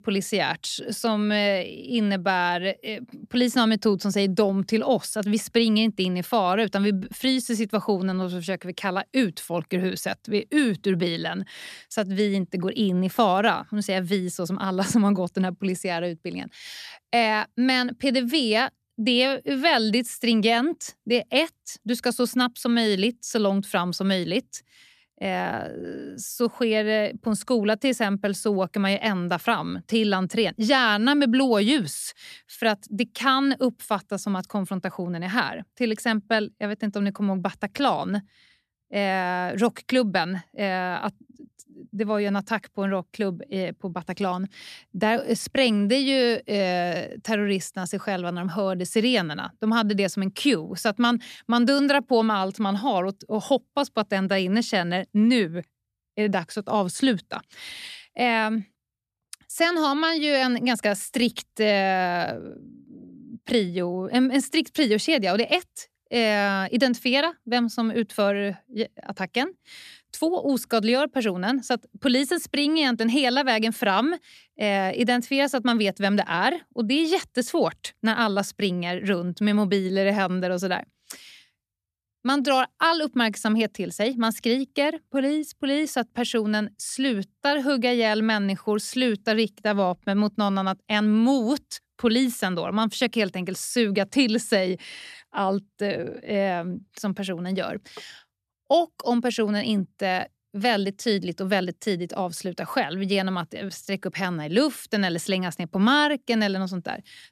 polisiärt. Som, eh, innebär, eh, polisen har en metod som säger dom till oss. Att Vi springer inte in i fara, utan vi fryser situationen och så försöker vi kalla ut folk ur huset. Vi är ut ur bilen, så att vi inte går in i fara. Nu säger jag vi, så, som alla som har gått den här polisiära utbildningen. Eh, men PDV, det är väldigt stringent. Det är ett, du ska så snabbt som möjligt, så långt fram som möjligt. Eh, så sker det på en skola till exempel, så åker man ju ända fram till entrén. Gärna med blåljus, för att det kan uppfattas som att konfrontationen är här. Till exempel, jag vet inte om ni kommer ihåg Bataclan. Eh, rockklubben, eh, att, det var ju en attack på en rockklubb eh, på Bataclan. Där sprängde ju eh, terroristerna sig själva när de hörde sirenerna. De hade det som en cue. Man, man dundrar på med allt man har och, och hoppas på att den där inne känner nu är det dags att avsluta. Eh, sen har man ju en ganska strikt eh, prio, en, en strikt priokedja och det är ett Eh, identifiera vem som utför attacken. Två, oskadliggör personen. Så att polisen springer egentligen hela vägen fram. Eh, identifiera så att man vet vem det är. Och Det är jättesvårt när alla springer runt med mobiler i händer och sådär. Man drar all uppmärksamhet till sig. Man skriker polis, polis. Så att personen slutar hugga ihjäl människor, slutar rikta vapen mot någon annan än mot Polisen då. Man försöker helt enkelt suga till sig allt eh, som personen gör. Och om personen inte väldigt tydligt och väldigt tidigt avslutar själv genom att sträcka upp händerna i luften eller slängas ner på marken eller något sånt där.